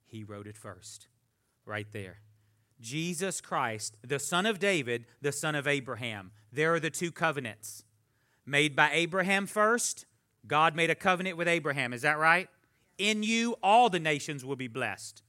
He wrote it first, right there. Jesus Christ, the son of David, the son of Abraham. There are the two covenants made by Abraham first, God made a covenant with Abraham. Is that right? In you, all the nations will be blessed,